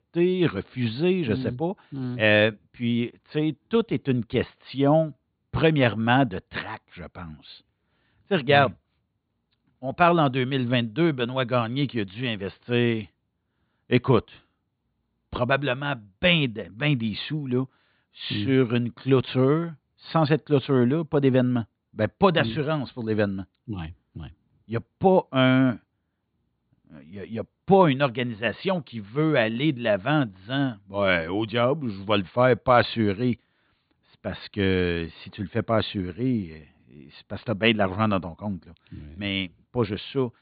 refuser, je ne mmh. sais pas. Mmh. Euh, puis, tu sais, tout est une question, premièrement, de trac, je pense. Tu sais, regarde, mmh. on parle en 2022, Benoît Garnier qui a dû investir, écoute, probablement bien de, ben des sous, là, mmh. sur une clôture. Sans cette clôture-là, pas d'événement ben pas d'assurance pour l'événement. Il ouais, n'y ouais. a pas un il y, y a pas une organisation qui veut aller de l'avant, en disant « au diable, je vais le faire pas assuré. C'est parce que si tu le fais pas assuré, c'est parce que tu as bien de l'argent dans ton compte ouais. Mais pas juste ça. Euh,